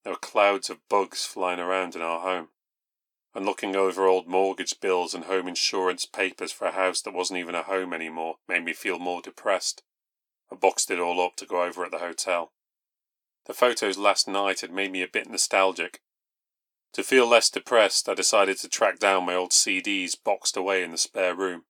There were clouds of bugs flying around in our home. And looking over old mortgage bills and home insurance papers for a house that wasn't even a home anymore made me feel more depressed. I boxed it all up to go over at the hotel. The photos last night had made me a bit nostalgic. To feel less depressed, I decided to track down my old CDs boxed away in the spare room.